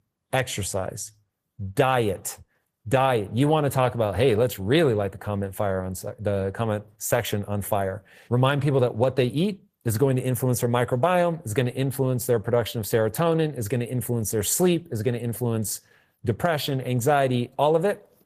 exercise, diet, diet. You want to talk about, Hey, let's really light the comment fire on the comment section on fire. Remind people that what they eat, is going to influence their microbiome, is going to influence their production of serotonin, is going to influence their sleep, is going to influence depression, anxiety, all of it.